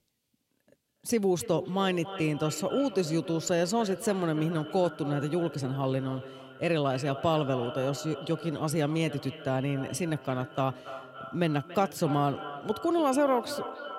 sivusto mainittiin tuossa uutisjutussa, ja se on sitten semmoinen, mihin on koottu näitä julkisen hallinnon erilaisia palveluita. Jos jokin asia mietityttää, niin sinne kannattaa mennä katsomaan. Mutta kuunnellaan seuraavaksi